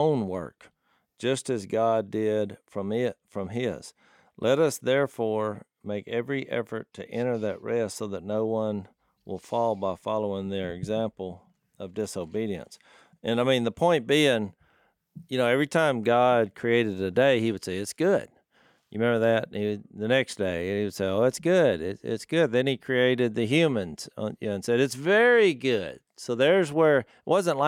work, just as God did from it from His, let us therefore make every effort to enter that rest, so that no one will fall by following their example of disobedience. And I mean, the point being, you know, every time God created a day, He would say it's good. You remember that? He, the next day, He would say, "Oh, it's good. It's good." Then He created the humans and said, "It's very good." So there's where it wasn't